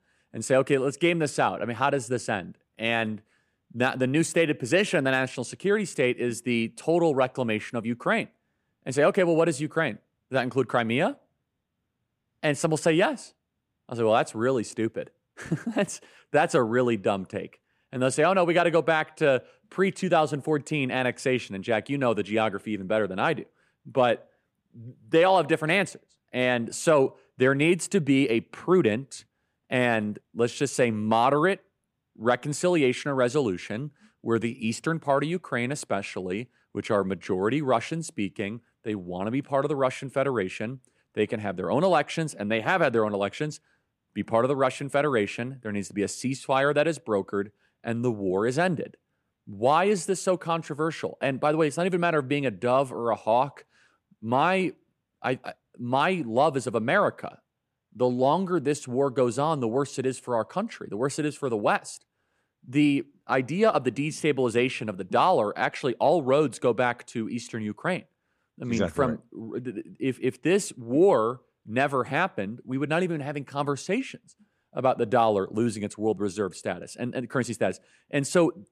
and say okay let's game this out i mean how does this end and now, the new stated position, in the national security state, is the total reclamation of Ukraine. And say, okay, well, what is Ukraine? Does that include Crimea? And some will say yes. I'll say, well, that's really stupid. that's that's a really dumb take. And they'll say, oh no, we got to go back to pre-2014 annexation. And Jack, you know the geography even better than I do. But they all have different answers. And so there needs to be a prudent and let's just say moderate. Reconciliation or resolution where the eastern part of Ukraine, especially, which are majority Russian speaking, they want to be part of the Russian Federation. They can have their own elections and they have had their own elections, be part of the Russian Federation. There needs to be a ceasefire that is brokered and the war is ended. Why is this so controversial? And by the way, it's not even a matter of being a dove or a hawk. My, I, I, my love is of America the longer this war goes on the worse it is for our country the worse it is for the west the idea of the destabilization of the dollar actually all roads go back to eastern ukraine i mean exactly from right. if if this war never happened we would not even be having conversations about the dollar losing its world reserve status and and currency status and so